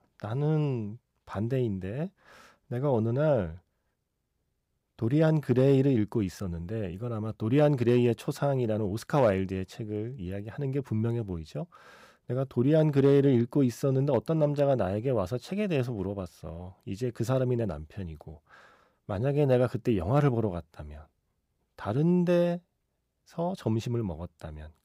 나는, 반대인데, 내가 어느 날, 도리안 그레이를 읽고 있었는데, 이건 아마 도리안 그레이의 초상이라는 오스카와일드의 책을 이야기하는 게 분명해 보이죠? 내가 도리안 그레이를 읽고 있었는데, 어떤 남자가 나에게 와서 책에 대해서 물어봤어. 이제 그 사람이 내 남편이고, 만약에 내가 그때 영화를 보러 갔다면, 다른데서 점심을 먹었다면,